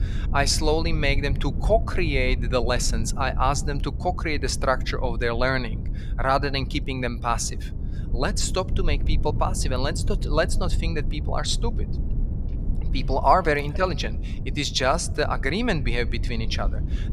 I slowly make them to co-create the lessons. I ask them to co-create the structure of their learning rather than keeping them passive. Let's stop to make people passive and let's not, let's not think that people are stupid. People are very intelligent. It is just the agreement we have between each other.